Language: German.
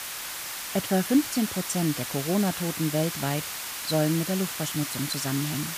Etwa 15 Prozent der Corona-Toten weltweit sollen mit der Luftverschmutzung zusammenhängen.